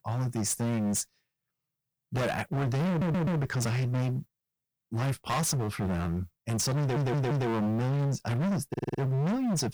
all of these things that were there because i had made life possible for them And suddenly there were millions. I realized there are millions of